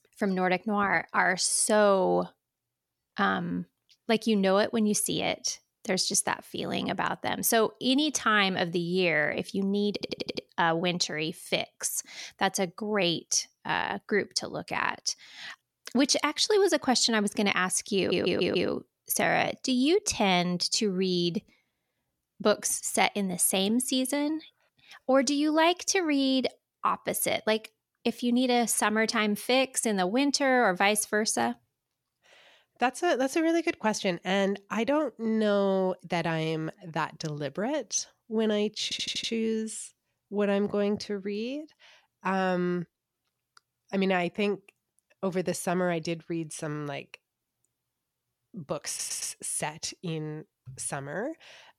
from Nordic noir are so, um, like you know it when you see it. There's just that feeling about them. So any time of the year, if you need a wintry fix, that's a great uh, group to look at. Which actually was a question I was going to ask you, Sarah. Do you tend to read books set in the same season? Or do you like to read opposite? Like, if you need a summertime fix in the winter, or vice versa? That's a that's a really good question, and I don't know that I'm that deliberate when I choose what I'm going to read. Um, I mean, I think over the summer I did read some like books set in summer,